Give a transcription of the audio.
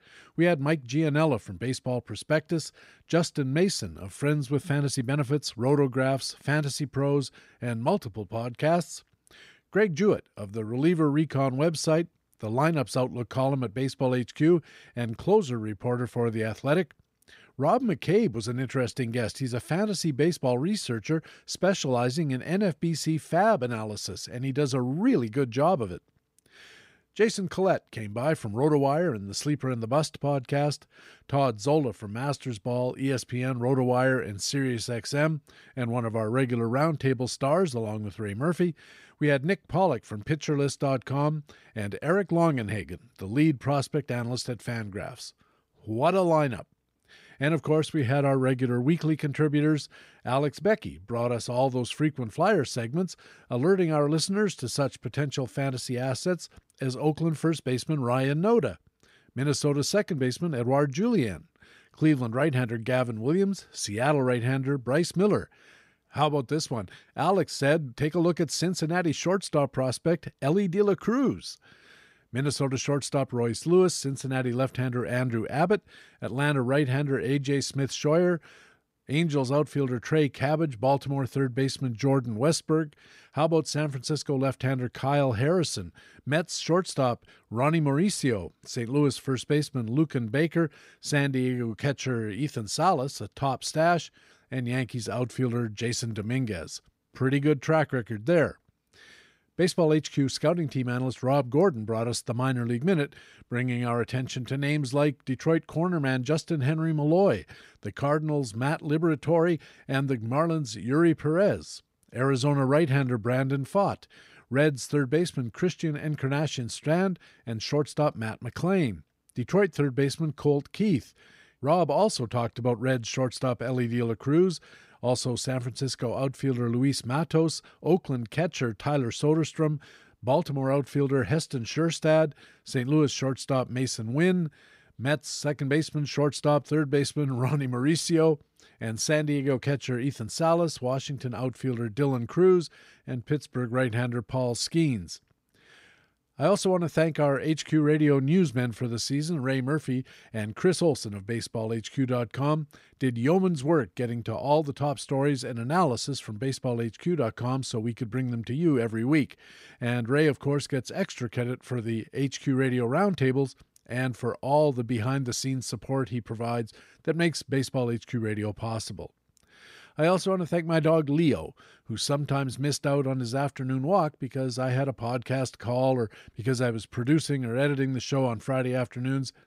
We had Mike Gianella from Baseball Prospectus, Justin Mason of Friends with Fantasy Benefits, Rotographs, Fantasy Pros, and multiple podcasts, Greg Jewett of the Reliever Recon website, the Lineups Outlook column at Baseball HQ, and closer reporter for The Athletic. Rob McCabe was an interesting guest. He's a fantasy baseball researcher specializing in NFBC Fab analysis, and he does a really good job of it. Jason Collette came by from Rotowire and the Sleeper and the Bust podcast. Todd Zola from Masters Ball, ESPN, Rotowire, and Sirius and one of our regular roundtable stars, along with Ray Murphy, we had Nick Pollock from PitcherList.com and Eric Longenhagen, the lead prospect analyst at FanGraphs. What a lineup! And of course, we had our regular weekly contributors, Alex Becky, brought us all those frequent flyer segments, alerting our listeners to such potential fantasy assets as Oakland first baseman Ryan Noda, Minnesota second baseman Edward Julian, Cleveland right-hander Gavin Williams, Seattle right-hander Bryce Miller. How about this one? Alex said, take a look at Cincinnati shortstop prospect Ellie de la Cruz. Minnesota shortstop Royce Lewis, Cincinnati left-hander Andrew Abbott, Atlanta right-hander A.J. Smith Scheuer, Angels outfielder Trey Cabbage, Baltimore third baseman Jordan Westberg, how about San Francisco left-hander Kyle Harrison, Mets shortstop Ronnie Mauricio, St. Louis first baseman Lucan Baker, San Diego catcher Ethan Salas, a top stash, and Yankees outfielder Jason Dominguez. Pretty good track record there. Baseball HQ scouting team analyst Rob Gordon brought us the Minor League Minute, bringing our attention to names like Detroit cornerman Justin Henry Malloy, the Cardinals Matt Liberatore, and the Marlins Yuri Perez, Arizona right-hander Brandon Fott, Reds third baseman Christian Encarnacion Strand, and shortstop Matt McLean, Detroit third baseman Colt Keith. Rob also talked about Reds shortstop Eddie De Cruz. Also, San Francisco outfielder Luis Matos, Oakland catcher Tyler Soderstrom, Baltimore outfielder Heston Schurstad, St. Louis shortstop Mason Wynn, Mets second baseman, shortstop, third baseman Ronnie Mauricio, and San Diego catcher Ethan Salas, Washington outfielder Dylan Cruz, and Pittsburgh right-hander Paul Skeens. I also want to thank our HQ Radio newsmen for the season, Ray Murphy and Chris Olson of baseballhq.com did yeoman's work getting to all the top stories and analysis from baseballhq.com so we could bring them to you every week. And Ray, of course, gets extra credit for the HQ Radio Roundtables and for all the behind the scenes support he provides that makes baseball HQ Radio possible. I also want to thank my dog Leo, who sometimes missed out on his afternoon walk because I had a podcast call or because I was producing or editing the show on Friday afternoons.